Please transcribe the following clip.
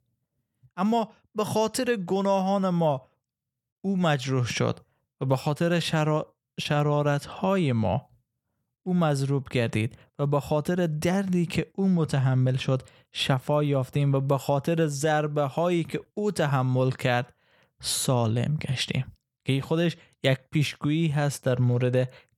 اما به خاطر گناهان ما او مجروح شد و به خاطر شرارت‌های شرارت های ما او مضروب گردید و به خاطر دردی که او متحمل شد شفا یافتیم و به خاطر ضربه هایی که او تحمل کرد سالم گشتیم که خودش یک پیشگویی هست در مورد